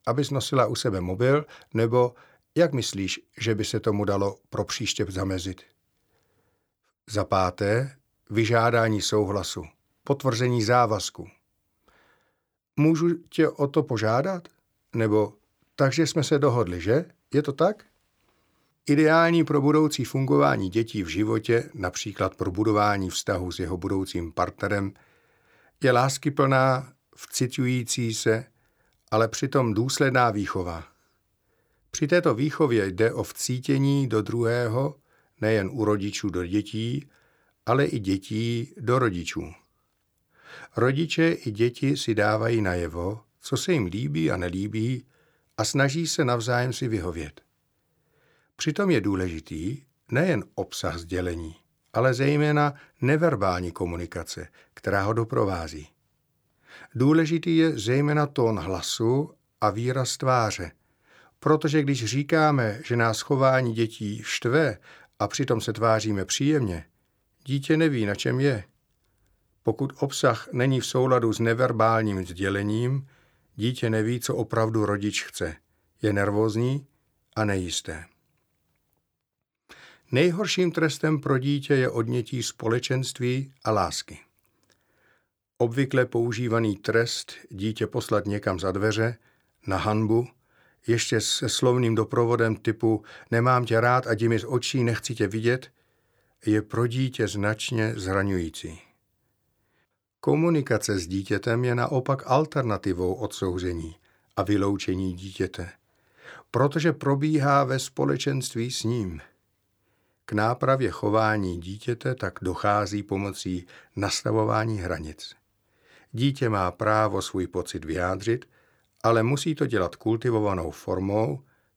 aby nosila u sebe mobil nebo jak myslíš, že by se tomu dalo pro příště zamezit. Za páté vyžádání souhlasu. Potvrzení závazku. Můžu tě o to požádat? Nebo takže jsme se dohodli, že? Je to tak? Ideální pro budoucí fungování dětí v životě, například pro budování vztahu s jeho budoucím partnerem, je láskyplná, vcitující se, ale přitom důsledná výchova. Při této výchově jde o vcítění do druhého, nejen u rodičů do dětí, ale i dětí do rodičů. Rodiče i děti si dávají najevo, co se jim líbí a nelíbí, a snaží se navzájem si vyhovět. Přitom je důležitý nejen obsah sdělení, ale zejména neverbální komunikace, která ho doprovází. Důležitý je zejména tón hlasu a výraz tváře, protože když říkáme, že nás chování dětí štve a přitom se tváříme příjemně, dítě neví, na čem je. Pokud obsah není v souladu s neverbálním sdělením, dítě neví, co opravdu rodič chce, je nervózní a nejisté. Nejhorším trestem pro dítě je odnětí společenství a lásky. Obvykle používaný trest dítě poslat někam za dveře, na hanbu, ještě se slovným doprovodem typu Nemám tě rád a dí mi z očí nechci tě vidět je pro dítě značně zraňující. Komunikace s dítětem je naopak alternativou odsouzení a vyloučení dítěte, protože probíhá ve společenství s ním. K nápravě chování dítěte tak dochází pomocí nastavování hranic. Dítě má právo svůj pocit vyjádřit, ale musí to dělat kultivovanou formou,